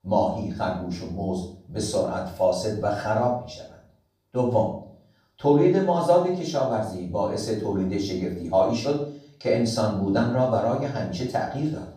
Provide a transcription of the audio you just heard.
ماهی، خرگوش و موز به سرعت فاسد و خراب می شوند دوم تولید مازاد کشاورزی باعث تولید شگفتی شد که انسان بودن را برای همیشه تغییر داد